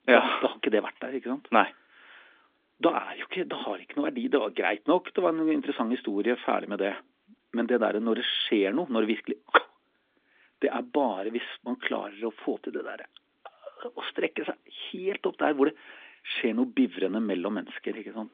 ja. da har ikke det vært der. Ikke sant? Nei. Da, er det jo ikke, da har det ikke noe verdi. Det var greit nok. Det var en interessant historie. Ferdig med det. Men det derre når det skjer noe, når det virkelig Det er bare hvis man klarer å få til det der. Å strekke seg helt opp der hvor det skjer noe bivrende mellom mennesker. Ikke